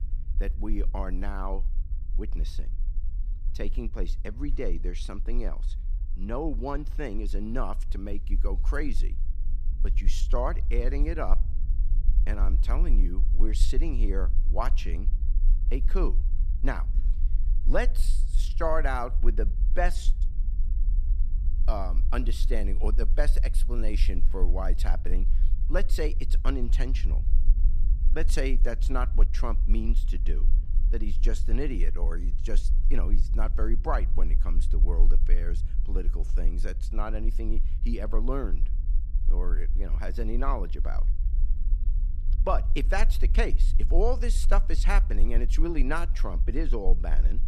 that we are now witnessing, taking place every day. There's something else. No one thing is enough to make you go crazy, but you start adding it up, and I'm telling you, we're sitting here watching a coup. Now, Let's start out with the best um, understanding or the best explanation for why it's happening. Let's say it's unintentional. Let's say that's not what Trump means to do, that he's just an idiot or he's just, you know, he's not very bright when it comes to world affairs, political things. That's not anything he, he ever learned or, you know, has any knowledge about. But if that's the case, if all this stuff is happening and it's really not Trump, it is all Bannon.